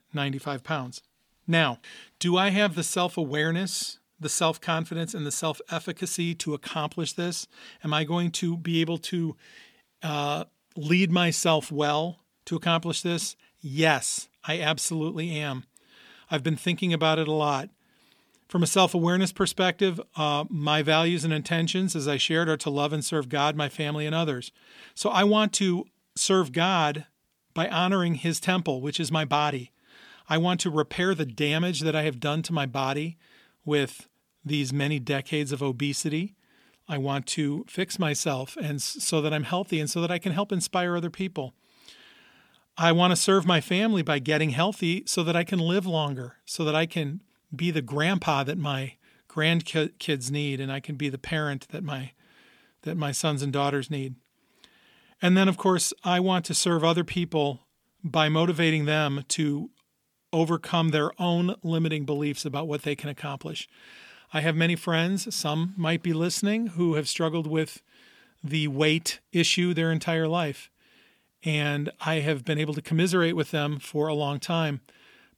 pounds. Now, do I have the self awareness, the self confidence, and the self efficacy to accomplish this? Am I going to be able to uh, lead myself well to accomplish this? Yes, I absolutely am. I've been thinking about it a lot from a self-awareness perspective uh, my values and intentions as i shared are to love and serve god my family and others so i want to serve god by honoring his temple which is my body i want to repair the damage that i have done to my body with these many decades of obesity i want to fix myself and so that i'm healthy and so that i can help inspire other people i want to serve my family by getting healthy so that i can live longer so that i can be the grandpa that my grandkids need and I can be the parent that my that my sons and daughters need. And then of course I want to serve other people by motivating them to overcome their own limiting beliefs about what they can accomplish. I have many friends, some might be listening, who have struggled with the weight issue their entire life and I have been able to commiserate with them for a long time.